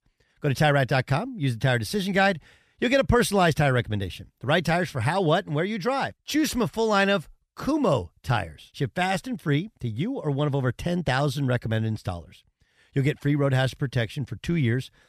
Go to tirerack.com, use the tire decision guide. You'll get a personalized tire recommendation. The right tires for how, what, and where you drive. Choose from a full line of Kumo tires. Ship fast and free to you or one of over 10,000 recommended installers. You'll get free road hazard protection for two years.